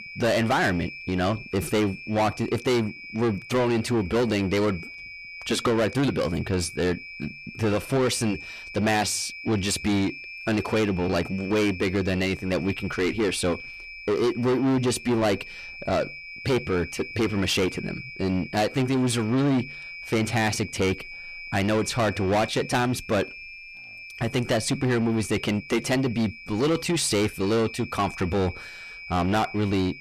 the environment you know if they walked in, if they were thrown into a building they would just go right through the building because they're, they're the force and the mass would just be unequatable like way bigger than anything that we can create here so it, it we would just be like uh paper to paper mache to them and i think it was a really fantastic take i know it's hard to watch at times but I think that superhero movies they can they tend to be a little too safe, a little too comfortable, um, not really